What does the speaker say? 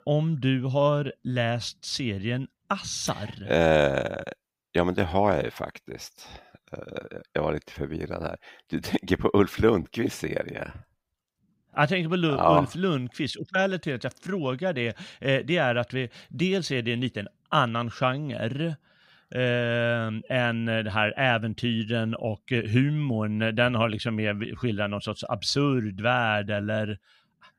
om du har läst serien Assar? Ja, men det har jag ju faktiskt. Jag var lite förvirrad här. Du tänker på Ulf Lundqvist-serien. Jag tänker på Ulf ja. Lundqvist och skälet till att jag frågar det, det är att vi, dels är det en lite annan genre, eh, än den här äventyren och humorn, den har liksom mer skillnad någon sorts absurd värld, eller,